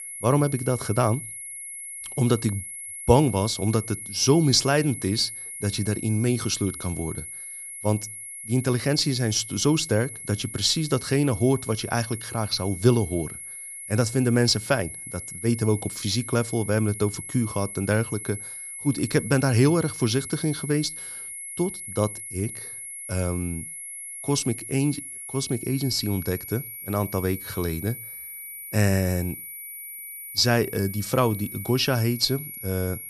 Waarom heb ik dat gedaan? Omdat ik bang was, omdat het zo misleidend is dat je daarin meegesleurd kan worden. Want die intelligenties zijn zo sterk dat je precies datgene hoort wat je eigenlijk graag zou willen horen. En dat vinden mensen fijn. Dat weten we ook op fysiek level. We hebben het over Q gehad en dergelijke. Goed, ik ben daar heel erg voorzichtig in geweest. Totdat ik um, Cosmic, Ag- Cosmic Agency ontdekte een aantal weken geleden. En zij, uh, die vrouw, die Gosha heet ze,